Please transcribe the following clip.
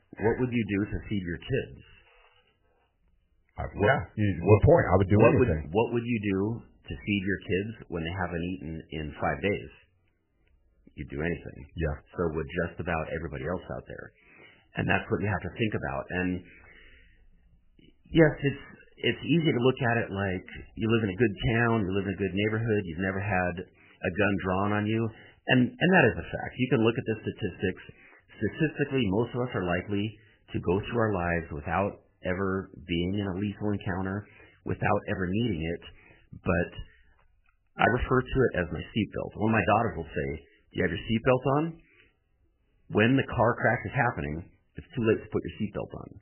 What would you do to feed your kids? What, yeah, you, good what, point. I would do what anything. Would, what would you do to feed your kids when they haven't eaten in five days? You'd do anything. Yeah. So would just about everybody else out there, and that's what you have to think about. And yes, it's it's easy to look at it like you live in a good town, you live in a good neighborhood, you've never had a gun drawn on you, and and that is a fact. You can look at the statistics. Statistically, most of us are likely to go through our lives without. Ever being in a lethal encounter without ever needing it. But I refer to it as my seatbelt. One of my daughters will say, Do you have your seatbelt on? When the car crash is happening, it's too late to put your seatbelt on.